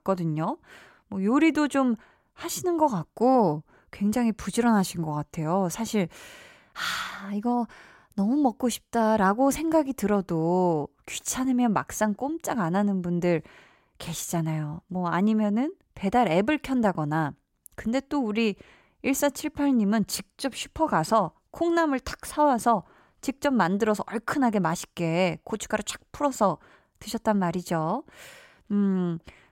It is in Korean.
뭐 요리도 좀 하시는 것 같고 굉장히 부지런하신 것 같아요. 사실 아 이거. 너무 먹고 싶다라고 생각이 들어도 귀찮으면 막상 꼼짝 안 하는 분들 계시잖아요. 뭐 아니면은 배달 앱을 켠다거나. 근데 또 우리 1478님은 직접 슈퍼 가서 콩나물 탁 사와서 직접 만들어서 얼큰하게 맛있게 고춧가루 촥 풀어서 드셨단 말이죠. 음,